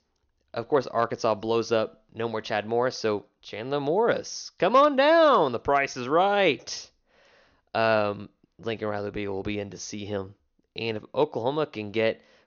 of course, Arkansas blows up. No more Chad Morris. So Chandler Morris, come on down. The price is right. Um, Lincoln Riley will be, to be in to see him. And if Oklahoma can get,